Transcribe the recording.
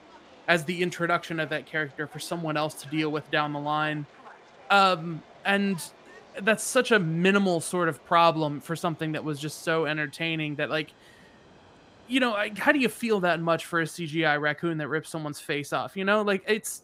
as the introduction of that character for someone else to deal with down the line um, and that's such a minimal sort of problem for something that was just so entertaining that like you know I, how do you feel that much for a cgi raccoon that rips someone's face off you know like it's